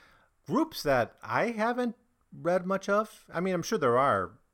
groups that i haven't Read much of? I mean, I'm sure there are